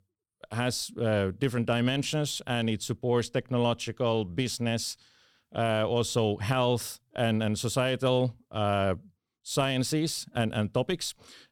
has uh, different dimensions and it supports technological business, uh, also health and, and societal uh, sciences and, and topics,